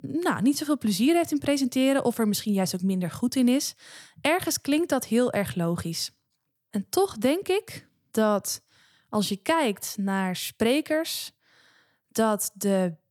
Nou, niet zoveel plezier heeft in presenteren. Of er misschien juist ook minder goed in is. Ergens klinkt dat heel erg logisch. En toch denk ik. Dat als je kijkt naar sprekers, dat de